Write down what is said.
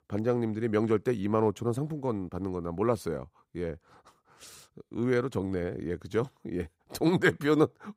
반장님들이 명절 때 2만 5천 원 상품권 받는 건나 몰랐어요 예 의외로 정네예 그죠 예통 대표는